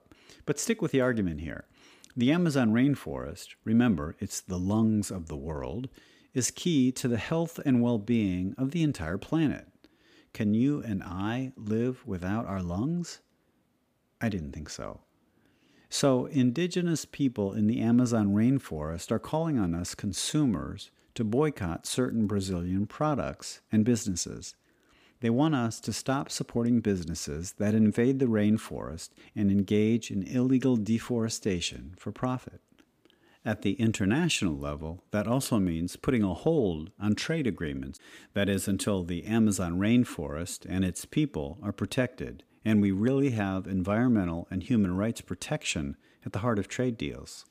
But stick with the argument here. The Amazon rainforest, remember, it's the lungs of the world, is key to the health and well being of the entire planet. Can you and I live without our lungs? I didn't think so. So, indigenous people in the Amazon rainforest are calling on us consumers to boycott certain Brazilian products and businesses. They want us to stop supporting businesses that invade the rainforest and engage in illegal deforestation for profit. At the international level, that also means putting a hold on trade agreements that is, until the Amazon rainforest and its people are protected, and we really have environmental and human rights protection at the heart of trade deals.